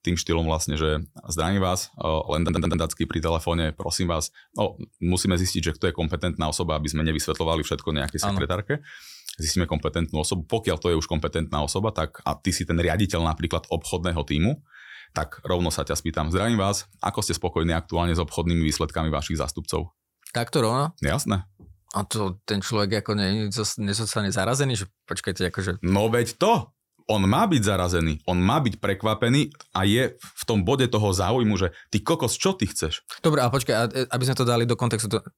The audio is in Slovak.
tým štýlom vlastne, že zdravím vás, lendacky pri telefóne, prosím vás, no, musíme zistiť, že kto je kompetentná osoba, aby sme nevysvetlovali všetko nejakej sekretárke. Ano. zistíme kompetentnú osobu. Pokiaľ to je už kompetentná osoba, tak a ty si ten riaditeľ napríklad obchodného týmu, tak rovno sa ťa spýtam. Zdravím vás, ako ste spokojní aktuálne s obchodnými výsledkami vašich zástupcov? Takto rovno? Jasné. A to ten človek je ako ne, zarazený? Že počkajte, akože... No veď to! On má byť zarazený, on má byť prekvapený a je v tom bode toho záujmu, že ty kokos, čo ty chceš? Dobre, a počkaj, aby sme to dali do kontextu.